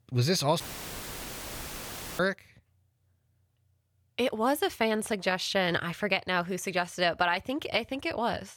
was this also Eric? It was a fan suggestion. I forget now who suggested it, but I think I think it was.